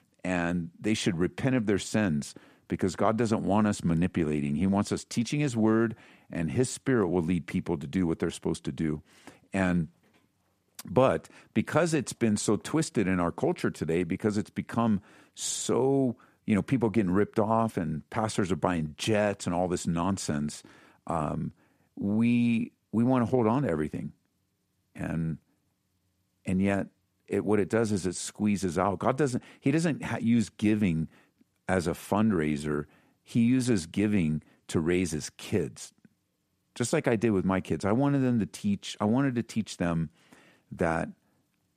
and they should repent of their sins because god doesn't want us manipulating he wants us teaching his word and his spirit will lead people to do what they're supposed to do and but because it's been so twisted in our culture today because it's become so you know people getting ripped off and pastors are buying jets and all this nonsense um, we we want to hold on to everything and and yet it, what it does is it squeezes out god doesn't he doesn't use giving as a fundraiser, he uses giving to raise his kids, just like I did with my kids. I wanted them to teach I wanted to teach them that